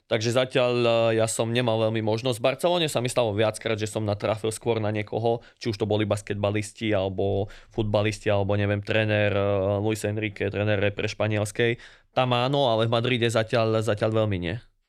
Takže zatiaľ uh, ja som nemal veľmi možnosť. Barcelone sa mi stalo viackrát, že som natrafil skôr na niekoho, či už to boli basketbalisti alebo futbalisti alebo tréner uh, Luis Enrique, tréner pre španielskej. Tam áno, ale v Madride zatiaľ, zatiaľ veľmi nie.